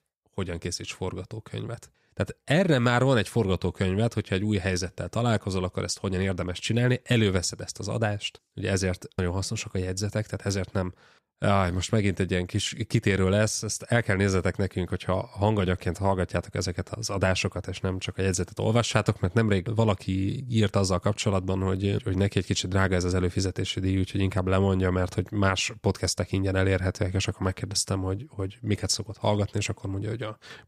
hogyan készíts forgatókönyvet. Tehát erre már van egy forgatókönyvet, hogyha egy új helyzettel találkozol, akkor ezt hogyan érdemes csinálni, előveszed ezt az adást, ugye ezért nagyon hasznosak a jegyzetek, tehát ezért nem most megint egy ilyen kis kitérő lesz, ezt el kell nézzetek nekünk, hogyha hanganyagként hallgatjátok ezeket az adásokat, és nem csak a jegyzetet olvassátok, mert nemrég valaki írt azzal a kapcsolatban, hogy, hogy neki egy kicsit drága ez az előfizetési díj, úgyhogy inkább lemondja, mert hogy más podcastek ingyen elérhetőek, és akkor megkérdeztem, hogy, hogy miket szokott hallgatni, és akkor mondja, hogy a